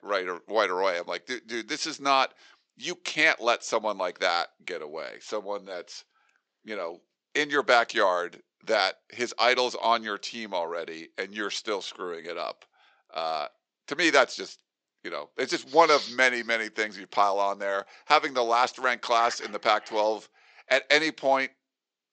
right right away. I'm like, dude, dude, this is not. You can't let someone like that get away. Someone that's you know in your backyard that his idol's on your team already, and you're still screwing it up. Uh, to me, that's just you know it's just one of many many things you pile on there. Having the last ranked class in the Pac-12 at any point.